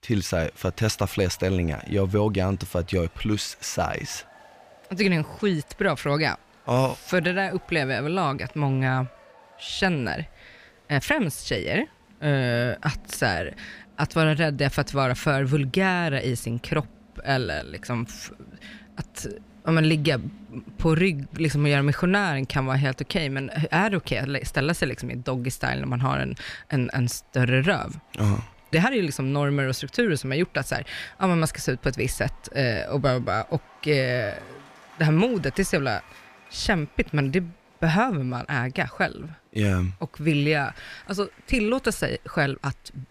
till sig för att testa fler ställningar? Jag vågar inte för att jag är plus size. Jag tycker det är en skitbra fråga. Och, för det där upplever jag överlag att många känner. Eh, främst tjejer, Uh, att, så här, att vara rädd för att vara för vulgära i sin kropp, eller liksom, f- att ja, man ligga på rygg, liksom, och göra missionären kan vara helt okej, okay, men är det okej okay att ställa sig liksom, i doggy style när man har en, en, en större röv? Uh-huh. Det här är ju liksom normer och strukturer som har gjort att så här, ja, man ska se ut på ett visst sätt, uh, och, blah, blah, blah, och uh, det här modet, det är så jävla kämpigt, men det- behöver man äga själv yeah. och vilja, alltså tillåta sig själv att